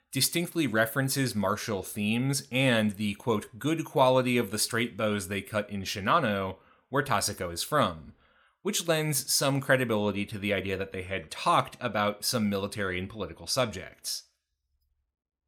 distinctly references martial themes and the quote, good quality of the straight bows they cut in Shinano, where Tasuko is from, which lends some credibility to the idea that they had talked about some military and political subjects.